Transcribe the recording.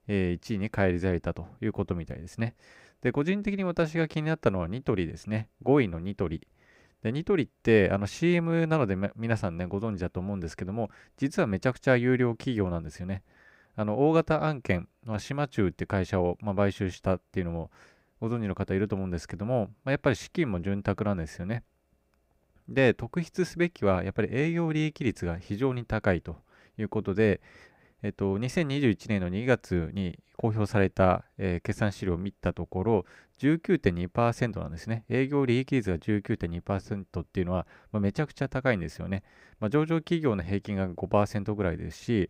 位に返り咲いたということみたいですね。で個人的に私が気になったのはニトリですね5位のニトリ。でニトリってあの CM なので皆さん、ね、ご存知だと思うんですけども実はめちゃくちゃ有料企業なんですよねあの大型案件、まあ、シマチ島ーって会社を、まあ、買収したっていうのもご存知の方いると思うんですけども、まあ、やっぱり資金も潤沢なんですよねで特筆すべきはやっぱり営業利益率が非常に高いということでえっと、2021年の2月に公表された、えー、決算資料を見たところ、19.2%なんですね、営業利益率が19.2%っていうのは、まあ、めちゃくちゃ高いんですよね、まあ、上場企業の平均が5%ぐらいですし